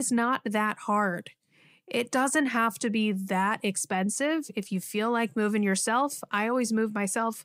not that hard. It doesn't have to be that expensive. If you feel like moving yourself, I always move myself.